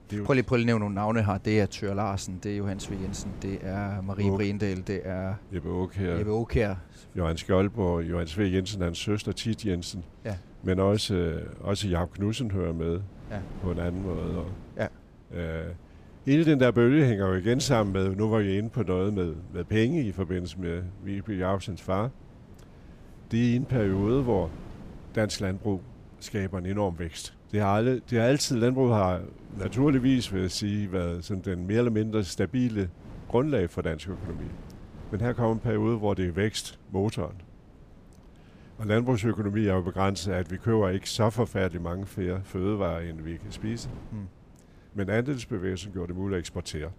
er jo prøv, lige, prøv lige at nævne nogle navne her. Det er Tør Larsen, det er Johannes V. Jensen, det er Marie okay. Brindel, det er... Jeppe Åkær. Jeppe Åkær. Johan Johannes V. Jensen, hans søster, Tid Jensen. Ja. Men også, også Jav Knudsen hører med ja. på en anden måde. Ja. Og, uh, hele den der bølge hænger jo igen sammen med, nu var jeg inde på noget med, med, penge i forbindelse med Vibe far. Det er i en periode, hvor dansk landbrug skaber en enorm vækst. Det har, alle, det har altid, landbrug har naturligvis, vil jeg sige, været sådan den mere eller mindre stabile grundlag for dansk økonomi. Men her kommer en periode, hvor det er vækstmotoren. Og landbrugsøkonomi er jo begrænset at vi køber ikke så forfærdeligt mange flere fødevarer, end vi kan spise. Mm. Men andelsbevægelsen gjorde det muligt at eksportere.